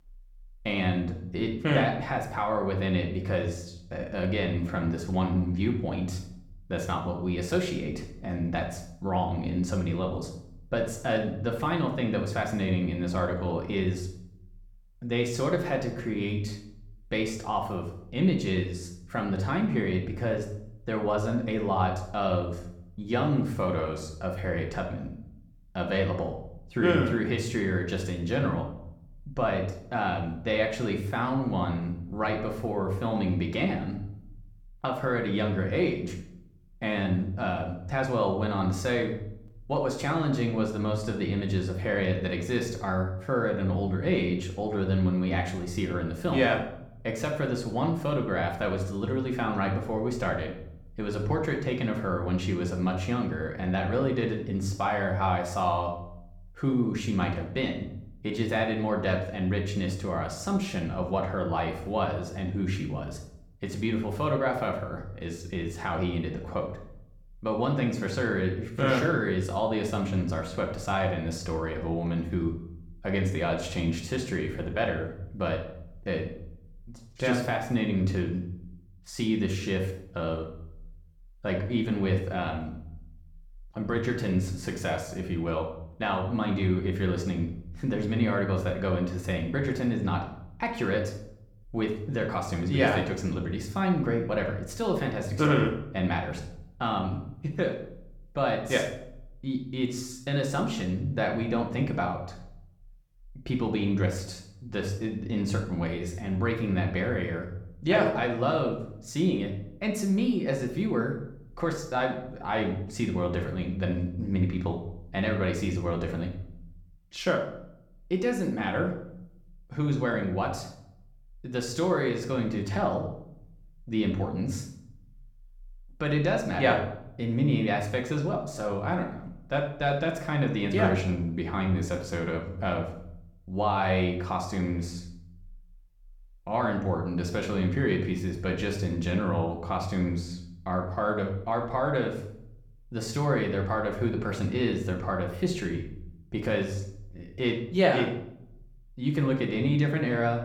And it, hmm. that has power within it because, again, from this one viewpoint, that's not what we associate. And that's wrong in so many levels. But uh, the final thing that was fascinating in this article is they sort of had to create based off of images from the time period because there wasn't a lot of. Young photos of Harriet Tubman available through, mm. through history or just in general. But um, they actually found one right before filming began of her at a younger age. And Taswell uh, went on to say what was challenging was that most of the images of Harriet that exist are her at an older age, older than when we actually see her in the film. Yeah. Except for this one photograph that was literally found right before we started. It was a portrait taken of her when she was a much younger and that really did inspire how I saw who she might have been. It just added more depth and richness to our assumption of what her life was and who she was. It's a beautiful photograph of her is is how he ended the quote. But one thing's for sure for yeah. sure is all the assumptions are swept aside in this story of a woman who against the odds changed history for the better, but it's just yeah. fascinating to see the shift of like even with um, bridgerton's success, if you will. now, mind you, if you're listening, there's many articles that go into saying bridgerton is not accurate with their costumes. yes, yeah. they took some liberties. fine, great, whatever. it's still a fantastic story mm-hmm. and matters. Um, but yeah. it's an assumption that we don't think about people being dressed this in certain ways and breaking that barrier. yeah, i, I love seeing it. and to me, as a viewer, of course I I see the world differently than many people and everybody sees the world differently. Sure. It doesn't matter who's wearing what. The story is going to tell the importance. But it does matter yeah. in many aspects as well. So I don't know. That that that's kind of the inspiration yeah. behind this episode of, of why costumes are important especially in period pieces but just in general costumes are part of are part of the story. They're part of who the person is. They're part of history because it. Yeah, it, you can look at any different era